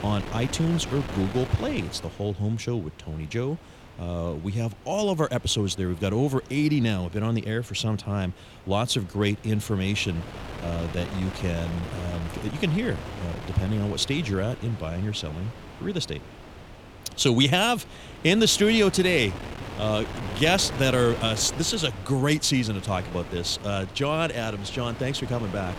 on iTunes or Google Play. It's the Whole Home Show with Tony Joe. Uh, we have all of our episodes there. We've got over eighty now. We've been on the air for some time. Lots of great information uh, that you can um, that you can hear, uh, depending on what stage you're at in buying or selling real estate. So we have in the studio today. Uh, guests that are, uh, this is a great season to talk about this. Uh, John Adams, John, thanks for coming back.